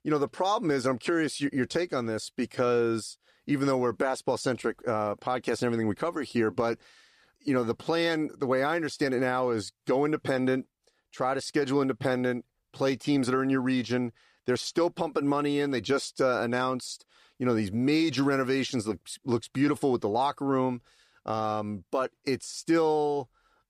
You know the problem is. I'm curious your, your take on this because even though we're basketball-centric uh, podcast and everything we cover here, but you know the plan. The way I understand it now is go independent. Try to schedule independent. Play teams that are in your region. They're still pumping money in. They just uh, announced you know these major renovations. Looks, looks beautiful with the locker room, um, but it's still.